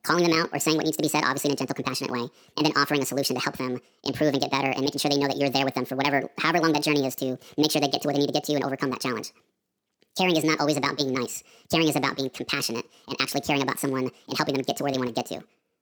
calling them out or saying what needs to be said obviously in a gentle compassionate way and then offering a solution to help them improve and get better, and making sure they know that you're there with them for whatever, however long that journey is to make sure they get to where they need to get to and overcome that challenge. Caring is not always about being nice, caring is about being compassionate and actually caring about someone and helping them get to where they want to get to,